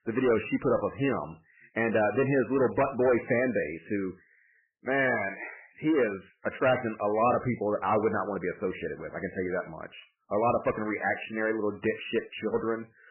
the video she put up of him, and uh, then his little butt boy fan base. Who, man, he is attracting a lot of people that I would not want to be associated with. I can tell you that much. A lot of fucking reactionary little dipshit children